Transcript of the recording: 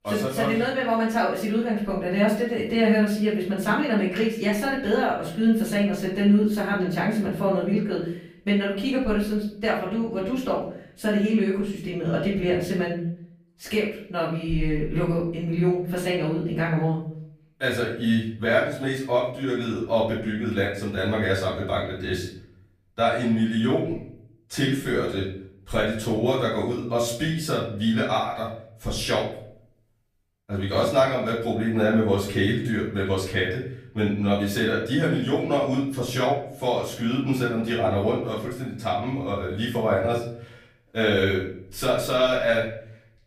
Så det er noget med, hvor man tager sit udgangspunkt. Er det er også det, det, jeg hørte dig sige, at hvis man sammenligner med en gris, ja, så er det bedre at skyde en fasan og sætte den ud, så har den en chance, at man får noget vildkød. Men når du kigger på det sådan derfra, du, hvor du står, så er det hele økosystemet, og det bliver simpelthen skævt, når vi øh, lukker en million fasaner ud en gang om året. Altså, i verdens mest opdyrkede og bebyggede land, som Danmark er sammen med Bangladesh, der er en million tilførte præditorer, der går ud og spiser vilde arter for sjov. Altså, vi kan også snakke om, hvad problemet er med vores kæledyr, med vores katte, men når vi sætter de her millioner ud for sjov, for at skyde dem, selvom de render rundt og er fuldstændig tamme og lige foran os, øh, så, så er...